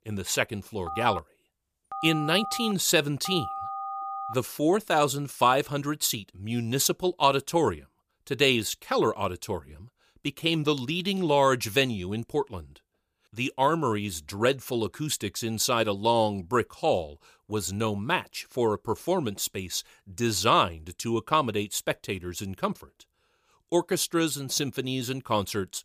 in the second floor gallery. In 1917, the 4,500 seat Municipal Auditorium, today's Keller Auditorium, Became the leading large venue in Portland. The Armory's dreadful acoustics inside a long brick hall was no match for a performance space designed to accommodate spectators in comfort. Orchestras and symphonies and concerts